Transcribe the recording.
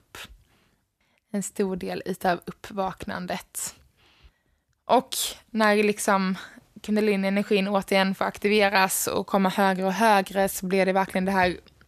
En stor del av uppvaknandet. Och när vi liksom kunde återigen för aktiveras och komma högre och högre så blir det verkligen det här